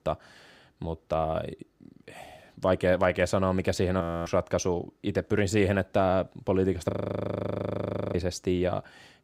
mutta vaikea, vaikea, sanoa, mikä siihen olisi yksi ratkaisu. Itse pyrin siihen, että politiikasta selkokielisesti ja,